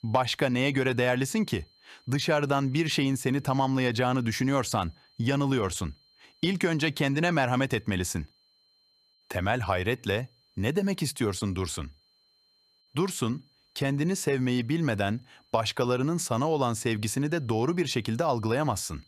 başka neye göre değerlisin ki? Dışarıdan bir şeyin seni tamamlayacağını düşünüyorsan yanılıyorsun. İlk önce kendine merhamet etmelisin. Temel hayretle ne demek istiyorsun dursun? Dursun, kendini sevmeyi bilmeden başkalarının sana olan sevgisini de doğru bir şekilde algılayamazsın.